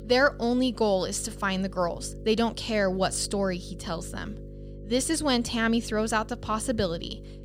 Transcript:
Their only goal is to find the girls. They don't care what story he tells them. This is when Tammy throws out the possibility